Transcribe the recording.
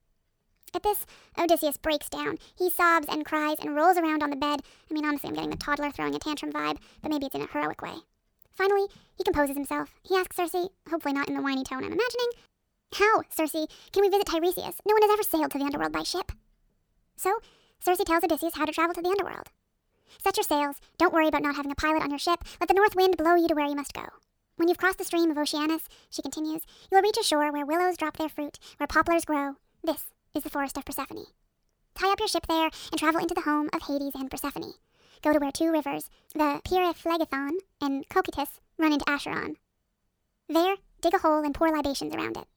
At this, Odysseus breaks down. He sobs and cries and rolls around on the bed. I mean, honestly, I'm getting the toddler throwing a tantrum vibe, but maybe it's in a heroic way. Finally, he composes himself. He asks Circe, hopefully not in the whiny tone I'm imagining How, Circe, can we visit Tiresias? No one has ever sailed to the underworld by ship. So, Circe tells Odysseus how to travel to the underworld. Set your sails. Don't worry about not having a pilot on your ship. Let the north wind blow you to where you must go. When you've crossed the stream of Oceanus, she continues, you'll reach a shore where willows drop their fruit, where poplars grow. This is the forest of Persephone. Tie up your ship there and travel into the home of Hades and Persephone. Go to where two rivers, the pyriphlegethon and cocytus run into asheron there dig a hole and pour libations around it